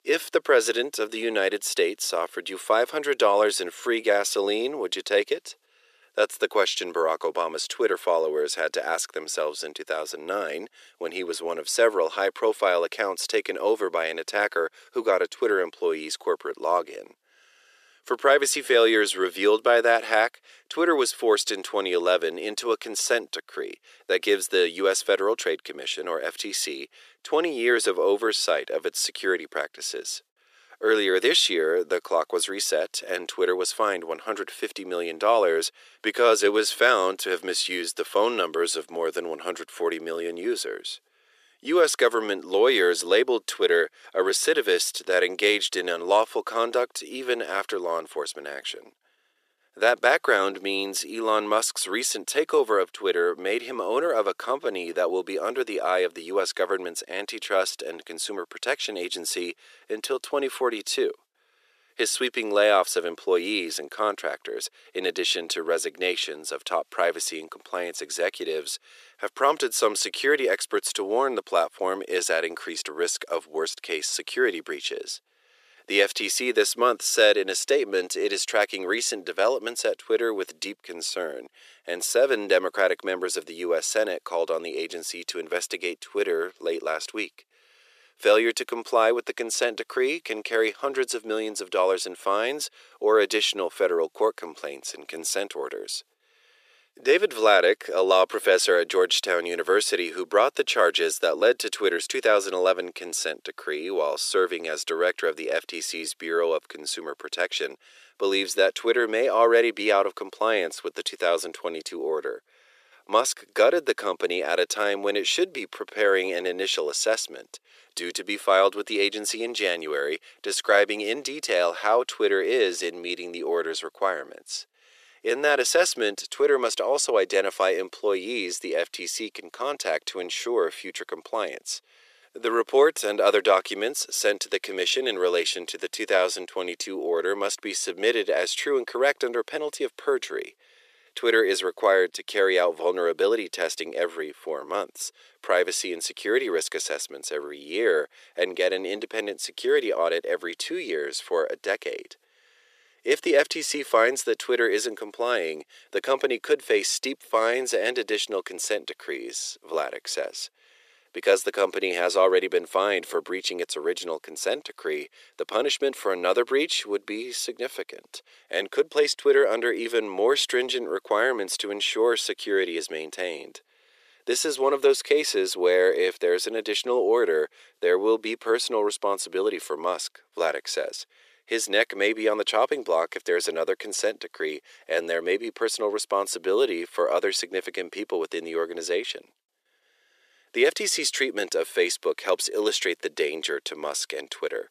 If the President of the United States offered you $500 in free gasoline, would you take it? That's the question Barack Obama's Twitter followers had to ask themselves in 2009, when he was one of several high profile accounts taken over by an attacker who got a Twitter employee's corporate login. For privacy failures revealed by that hack, Twitter was forced in 2011 into a consent decree that gives the U.S. Federal Trade Commission, or FTC, 20 years of oversight of its security practices. Earlier this year, the clock was reset and Twitter was fined $150 million because it was found to have misused the phone numbers of more than 140 million users. U.S. government lawyers labeled Twitter a recidivist that engaged in unlawful conduct even after law enforcement action. That background means Elon Musk's recent takeover of Twitter made him owner of a company that will be under the eye of the U.S. government's antitrust and consumer protection agency until 2042. His sweeping layoffs of employees and contractors, in addition to resignations of top privacy and compliance executives, have prompted some security experts to warn the platform is at increased risk of worst case security breaches. The FTC this month said in a statement it is tracking recent developments at Twitter with deep concern, and seven Democratic members of the U.S. Senate called on the agency to investigate Twitter late last week. Failure to comply with the consent decree can carry hundreds of millions of dollars in fines or additional federal court complaints and consent orders. David Vladek, a law professor at Georgetown University who brought the charges that led to Twitter's 2011 consent decree while serving as director of the FTC's Bureau of Consumer Protection, believes that Twitter may already be out of compliance with the 2022 order. Musk gutted the company at a time when it should be preparing an initial assessment, due to be filed with the agency in January, describing in detail how Twitter is in meeting the order's requirements. In that assessment, Twitter must also identify employees the FTC can contact to ensure future compliance. The reports and other documents sent to the Commission in relation to the 2022 order must be submitted as true and correct under penalty of perjury. Twitter is required to carry out vulnerability testing every four months, privacy and security risk assessments every year, and get an independent security audit every two years for a decade. If the FTC finds that Twitter isn't complying, the company could face steep fines and additional consent decrees, Vladek says. Because the company has already been fined for breaching its original consent decree, the punishment for another breach would be significant and could place Twitter under even more stringent requirements to ensure security is maintained. This is one of those cases where if there's an additional order, there will be personal responsibility for Musk, Vladik says. His neck may be on the chopping block if there's another consent decree and there may be personal responsibility for other significant people within the organization. The FTC's treatment of Facebook helps illustrate the danger to Musk and Twitter.